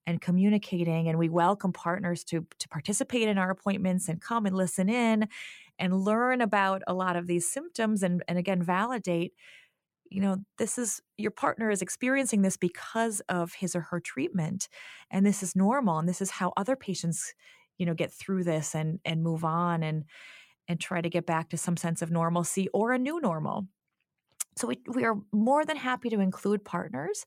and communicating, and we welcome partners to to participate in our appointments and come and listen in and learn about a lot of these symptoms and, and again validate, you know, this is your partner is experiencing this because of his or her treatment, and this is normal, and this is how other patients you know get through this and and move on and and try to get back to some sense of normalcy or a new normal so we, we are more than happy to include partners